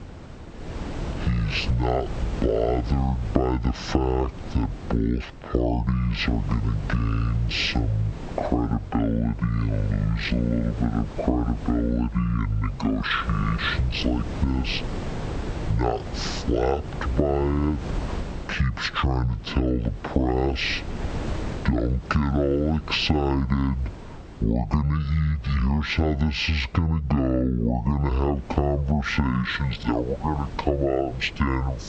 he's not bothered by the fact that both parties are going to gain some credibility and lose a little bit of credibility in negotiations like this not flapped by it keeps trying to tell the press don't get all excited we're going to eat here's how this is going to go we're going to have conversations then we're going to come out and stand in